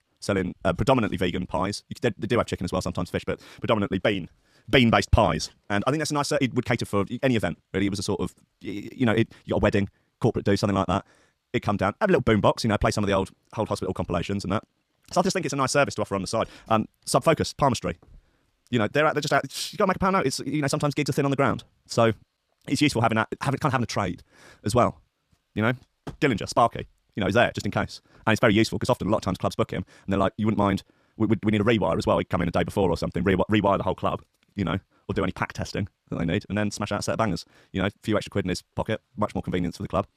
selling uh, predominantly vegan pies. You could, they do have chicken as well, sometimes fish, but predominantly bean, bean-based pies. And I think that's a nice. It would cater for any event, really. It was a sort of, you know, it you got a wedding, corporate do something like that. It come down, have a little boom box, you know, play some of the old old hospital compilations and that. So I just think it's a nice service to offer on the side. Um, Sub focus, palmistry. You know, they're out, they're just out. You gotta make a pound note. It's you know sometimes gigs are thin on the ground, so. It's useful having that, having, kind of having a trade as well. You know, Dillinger, Sparky, you know, is there just in case. And it's very useful because often, a lot of times, clubs book him and they're like, you wouldn't mind, we, we, we need a rewire as well. He'd come in a day before or something, re- rewire the whole club, you know, or do any pack testing that they need and then smash out a set of bangers. You know, a few extra quid in his pocket, much more convenience for the club.